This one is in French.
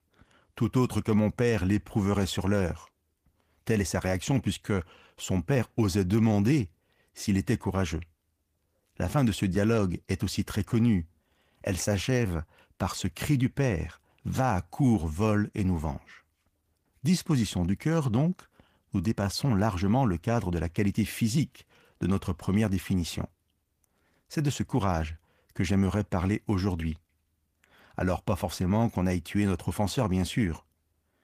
tout autre que mon père l'éprouverait sur l'heure. Telle est sa réaction puisque son père osait demander s'il était courageux. La fin de ce dialogue est aussi très connue. Elle s'achève par ce cri du père ⁇ va, à court, vole et nous venge ⁇ Disposition du cœur donc, nous dépassons largement le cadre de la qualité physique de notre première définition. C'est de ce courage que j'aimerais parler aujourd'hui. Alors pas forcément qu'on aille tuer notre offenseur, bien sûr